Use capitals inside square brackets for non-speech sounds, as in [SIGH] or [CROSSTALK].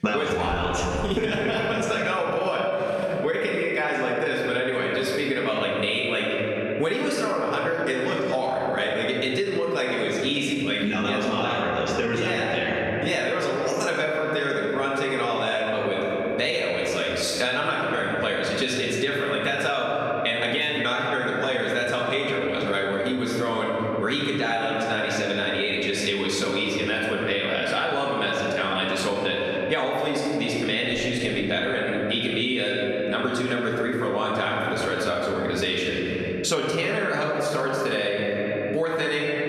that wait, was wild. [LAUGHS] yeah. I was like, oh boy, where can you get guys like this? But anyway, just speaking about like Nate, like when he was throwing 100, it looked hard, right? Like, it didn't look like it was easy. Like No, that was not lot. effortless. There was yeah. effort there. Yeah, there was a lot of effort there, the grunting and all that. But with Bayo, it's like, and I'm not comparing the players, it's just, it's different. Like, that's how, and again, not comparing the players, that's how Pedro was, right? Where he was throwing, where he could dial it up to 97, 98. It just, it was so easy. And that's what Bayo has. So I love him as a talent. I just hope that, yeah, hopefully these command issues can be better and he can be a number two, number three for a long time for this Red Sox organization so tanner hulk starts today fourth inning